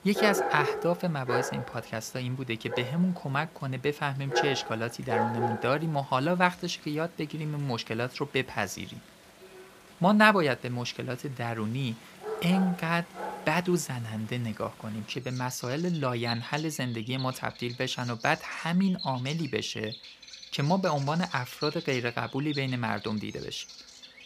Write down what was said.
یکی از اهداف مباحث این پادکست این بوده که به همون کمک کنه بفهمیم چه اشکالاتی درونمون داریم و حالا وقتشه که یاد بگیریم مشکلات رو بپذیریم ما نباید به مشکلات درونی انقدر بد و زننده نگاه کنیم که به مسائل لاینحل زندگی ما تبدیل بشن و بعد همین عاملی بشه که ما به عنوان افراد غیرقبولی بین مردم دیده بشیم